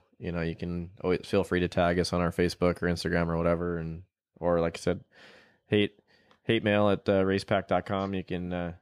You know, you can always feel free to tag us on our Facebook or Instagram or whatever, and or like I said, hate hate mail at uh, racepack.com. You can. uh,